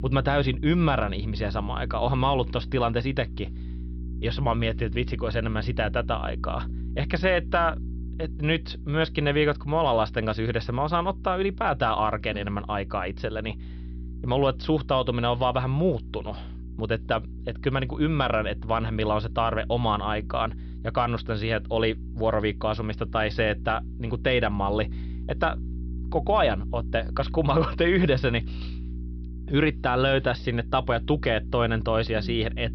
mutta mä täysin ymmärrän ihmisiä samaan aikaan. Oonhan mä ollut tossa tilanteessa itsekin, jos mä oon miettinyt, että vitsi, kun olisi enemmän sitä ja tätä aikaa. Ehkä se, että, että, nyt myöskin ne viikot, kun me ollaan lasten kanssa yhdessä, mä osaan ottaa ylipäätään arkeen enemmän aikaa itselleni. Ja mä luulen, että suhtautuminen on vaan vähän muuttunut. Mutta että, että kyllä mä niinku ymmärrän, että vanhemmilla on se tarve omaan aikaan. Ja kannustan siihen, että oli vuoroviikkoasumista tai se, että niin kuin teidän malli. Että koko ajan olette, kas kumman, yhdessä, niin Yrittää löytää sinne tapoja tukea toinen toisia mm-hmm. siihen,